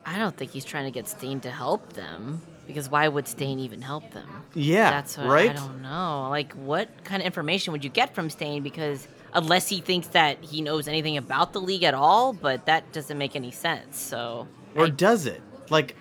I don't think he's trying to get Stain to help them because why would Stain even help them? Yeah. That's what right? I don't know. Like what kind of information would you get from Stain because unless he thinks that he knows anything about the league at all, but that doesn't make any sense. So Or I, does it? Like